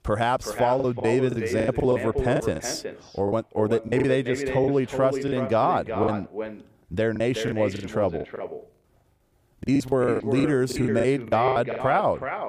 perhaps followed David's example of repentance or went, or that maybe they just totally trusted in God when their nation was in trouble these were leaders who made God proud